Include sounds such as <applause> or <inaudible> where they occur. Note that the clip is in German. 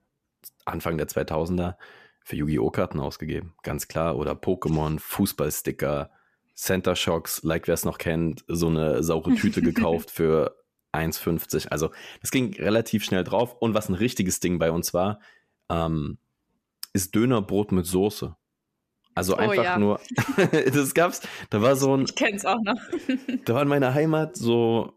Anfang der 2000er, für Yu-Gi-Oh-Karten ausgegeben. Ganz klar. Oder Pokémon, Fußballsticker, Center Shocks, like wer es noch kennt, so eine saure Tüte <laughs> gekauft für... 1,50. Also das ging relativ schnell drauf. Und was ein richtiges Ding bei uns war, ähm, ist Dönerbrot mit Soße. Also einfach oh ja. nur, <laughs> das gab's. Da war so ein, ich kenn's auch noch. <laughs> da war in meiner Heimat so